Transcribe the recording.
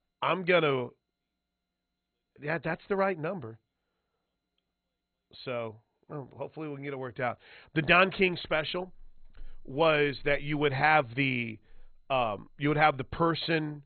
um i'm gonna yeah that's the right number so well, hopefully we can get it worked out the don king special was that you would have the um, you would have the person